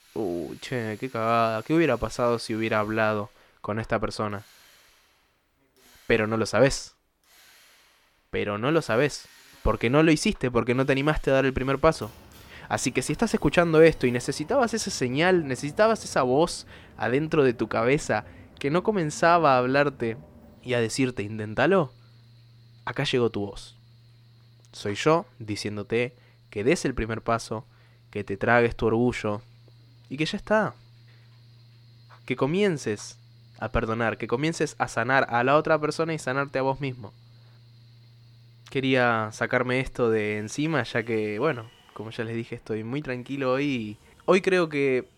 Uy, che, qué cagada. ¿Qué hubiera pasado si hubiera hablado con esta persona? Pero no lo sabes. Pero no lo sabes, porque no lo hiciste, porque no te animaste a dar el primer paso. Así que si estás escuchando esto y necesitabas esa señal, necesitabas esa voz adentro de tu cabeza que no comenzaba a hablarte y a decirte inténtalo, acá llegó tu voz. Soy yo diciéndote que des el primer paso, que te tragues tu orgullo y que ya está. Que comiences a perdonar, que comiences a sanar a la otra persona y sanarte a vos mismo. Quería sacarme esto de encima, ya que, bueno, como ya les dije, estoy muy tranquilo hoy. Hoy creo que